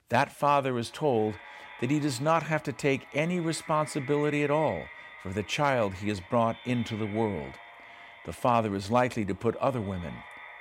that father is told that he does not have to take any responsibility at all for the child he has brought into the world. The father is likely to put other women,